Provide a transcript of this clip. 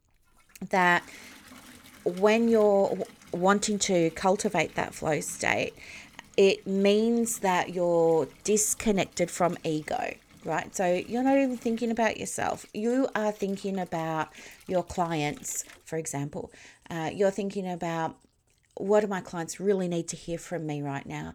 that. When you're wanting to cultivate that flow state, it means that you're disconnected from ego, right? So you're not even thinking about yourself. You are thinking about your clients, for example. Uh, you're thinking about what do my clients really need to hear from me right now?